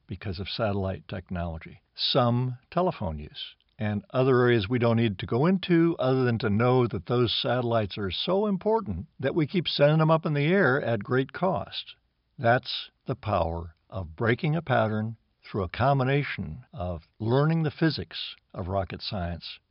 because of satellite technology, some telephone use, and other areas we don't need to go into other than to know that those satellites are so important that we keep sending them up in the air at great cost. That's the power of breaking a pattern through a combination of learning the physics of rocket science